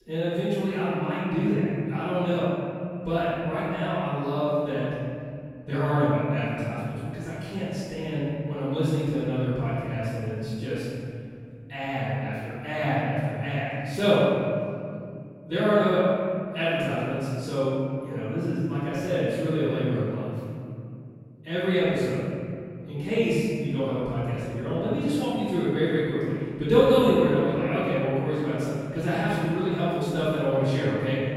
And eventually I might do that. I don't know. But right now I love that there are no advertisements because I can't stand when I'm listening to another podcast and it's just ad after ad after ad. So there are no advertisements. So, you know, this is, like I said, it's really a labor of love. Every episode. In case you don't have a podcast of your own, let me just walk you through it very, very quickly. But don't go anywhere. Don't be like, okay, well, Corey's about to sign, because I have some really helpful stuff that I want to share, okay?